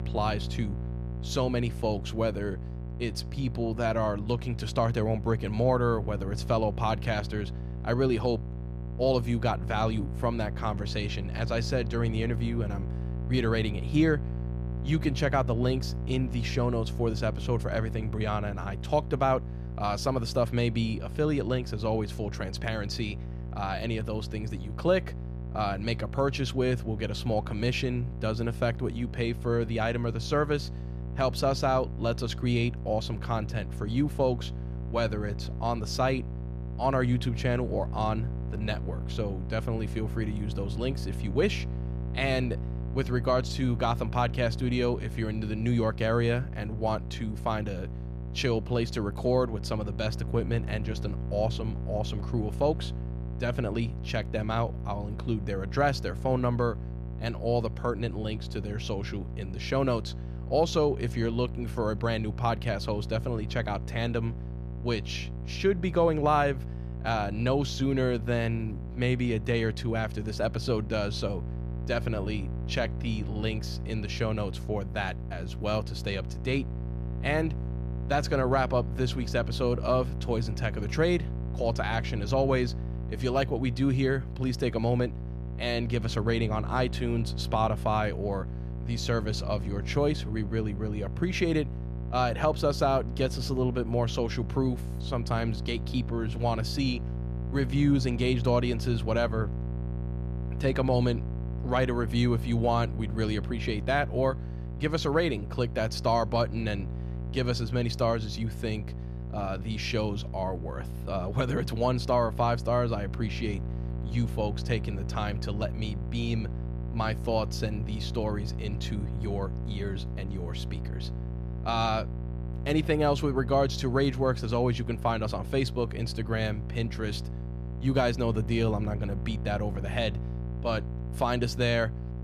to so many folks, whether it's people that are looking to start their own brick and mortar, whether it's fellow podcasters. I really hope all of you got value from that conversation. As I said during the interview, and I'm reiterating it here, you can check out the links in the show notes for this episode for everything Brianna and I talked about. Uh, some of the stuff may be affiliate links, as always, full transparency, uh, any of those things that you click. And uh, make a purchase with, we'll get a small commission. Doesn't affect what you pay for the item or the service. Helps us out, lets us create awesome content for you folks, whether it's on the site, on our YouTube channel, or on the network. So definitely feel free to use those links if you wish. And with regards to Gotham Podcast Studio, if you're into the New York area and want to find a chill place to record with some of the best equipment and just an awesome, awesome crew of folks. Definitely check them out. I'll include their address, their phone number, and all the pertinent links to their social in the show notes. Also, if you're looking for a brand new podcast host, definitely check out Tandem, which should be going live uh, no sooner than maybe a day or two after this episode does. So definitely check the links in the show notes for that as well to stay up to date. And that's going to wrap up this week's episode of Toys and Tech of the Trade. Call to action as always. If you like what we do here, please take a moment and give us a rating on iTunes, Spotify, or the service of your choice. We really, really appreciate it. Uh, it helps us out, gets us a little bit more social proof. Sometimes gatekeepers want to see reviews, engaged audiences, whatever. Take a moment, write a review if you want. We'd really appreciate that. Or give us a rating. Click that star button and give us as many stars as you think. Uh, these shows are worth. Uh, whether it's one star or five stars, I appreciate you folks taking the time to let me beam my thoughts and these stories into your ears and your speakers. Uh, anything else with regards to Rageworks? As always, you can find us on Facebook, Instagram, Pinterest. You guys know the deal. I'm not going to beat that over the head, but find us there.